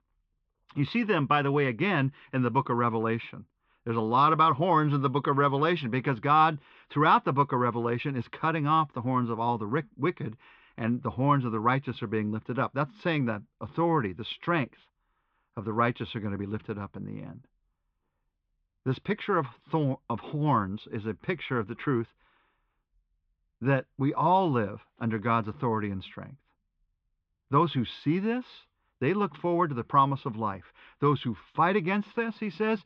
You see them, by the way, again, in the book of Revelation there's a lot about horns in the book of revelation because god throughout the book of revelation is cutting off the horns of all the wicked and the horns of the righteous are being lifted up that's saying that authority the strength of the righteous are going to be lifted up in the end this picture of thorn of horns is a picture of the truth that we all live under god's authority and strength those who see this they look forward to the promise of life. Those who fight against this, he says,